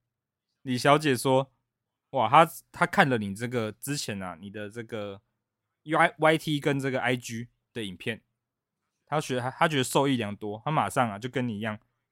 ，李小姐说：“哇，她她看了你这个之前啊，你的这个 Y Y T 跟这个 I G 的影片，她得她觉得受益良多。她马上啊，就跟你一样